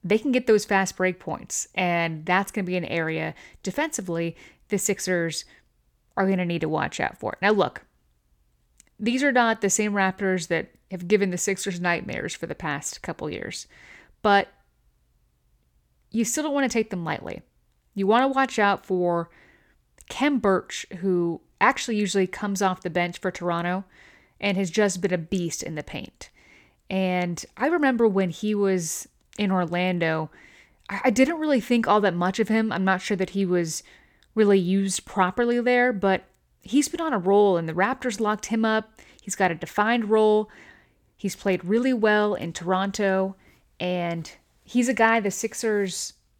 they can get those fast break points and that's going to be an area defensively the Sixers are gonna to need to watch out for it. Now look, these are not the same Raptors that have given the Sixers nightmares for the past couple years. But you still don't want to take them lightly. You wanna watch out for Kem Birch, who actually usually comes off the bench for Toronto and has just been a beast in the paint. And I remember when he was in Orlando, I didn't really think all that much of him. I'm not sure that he was really used properly there but he's been on a roll and the raptors locked him up he's got a defined role he's played really well in toronto and he's a guy the sixers